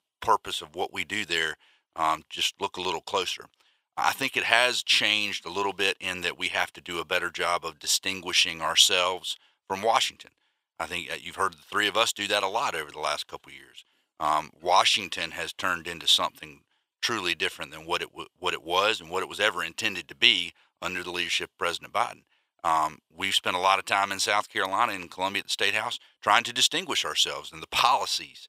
purpose of what we do there um, just look a little closer I think it has changed a little bit in that we have to do a better job of distinguishing ourselves from Washington. I think you've heard the three of us do that a lot over the last couple of years. Um, Washington has turned into something truly different than what it, w- what it was and what it was ever intended to be under the leadership of President Biden. Um, we've spent a lot of time in South Carolina and in Columbia at the State House trying to distinguish ourselves and the policies.